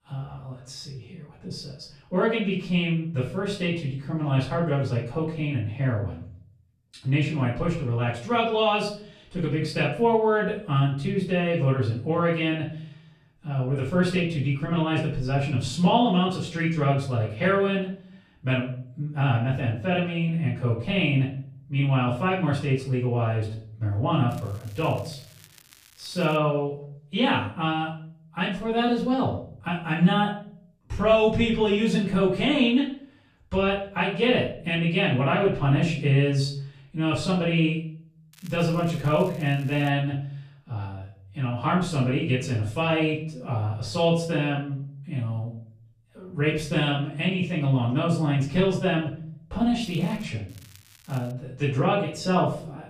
Uh, let's see here what this says. oregon became the first state to decriminalize hard drugs like cocaine and heroin. a nationwide push to relax drug laws took a big step forward on tuesday. voters in oregon uh, were the first state to decriminalize the possession of small amounts of street drugs like heroin, methamphetamine, and cocaine. meanwhile, five more states legalized marijuana for adults. so, yeah, uh, i'm for that as well i'm not pro people using cocaine but i get it and again what i would punish is you know if somebody does a bunch of coke and then uh, you know harms somebody gets in a fight uh, assaults them you know rapes them anything along those lines kills them punish the action uh, the, the drug itself I,